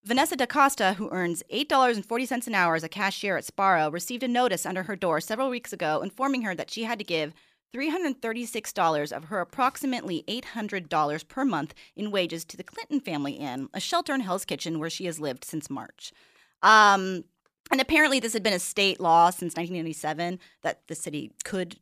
vanessa dacosta who earns $8.40 an hour as a cashier at Sparrow, received a notice under her door several weeks ago informing her that she had to give $336 of her approximately $800 per month in wages to the clinton family inn a shelter in hell's kitchen where she has lived since march um, and apparently this had been a state law since 1997 that the city could